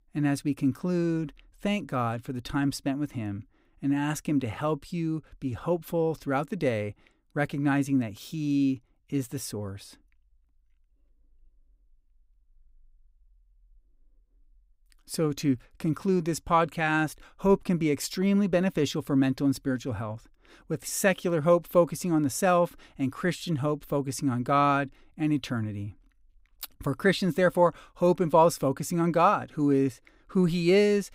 and as we conclude thank god for the time spent with him and ask him to help you be hopeful throughout the day recognizing that he is the source. So to conclude this podcast, hope can be extremely beneficial for mental and spiritual health, with secular hope focusing on the self and Christian hope focusing on God and eternity. For Christians therefore, hope involves focusing on God, who is who he is,